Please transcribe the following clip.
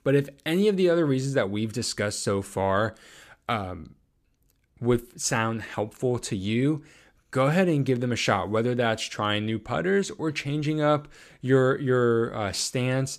but if any of the other reasons that we've discussed so far um would sound helpful to you go ahead and give them a shot whether that's trying new putters or changing up your your uh, stance